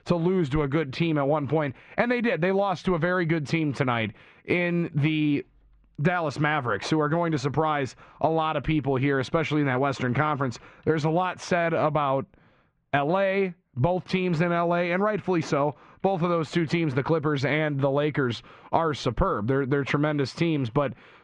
to lose to a good team at one point and they did. They lost to a very good team tonight in the Dallas Mavericks who are going to surprise a lot of people here especially in that Western Conference. There's a lot said about LA both teams in LA and rightfully so, both of those two teams, the Clippers and the Lakers, are superb. They're they're tremendous teams, but